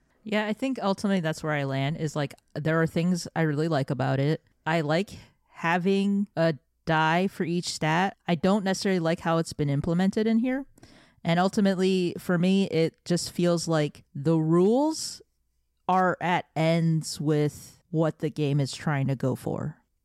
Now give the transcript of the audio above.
yeah i think ultimately that's where i land is like there are things i really like about it i like having a die for each stat. I don't necessarily like how it's been implemented in here. And ultimately for me, it just feels like the rules are at ends with what the game is trying to go for.